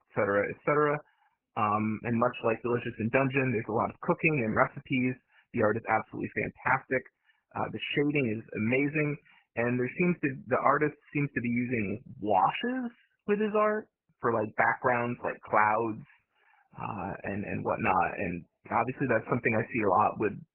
cetera, etc. Cetera. Um, and much like Delicious in Dungeon, there's a lot of cooking and recipes. The art is absolutely fantastic. Uh, the shading is amazing, and there seems to the artist seems to be using washes with his art for like backgrounds, like clouds, uh, and and whatnot. And obviously, that's something I see a lot with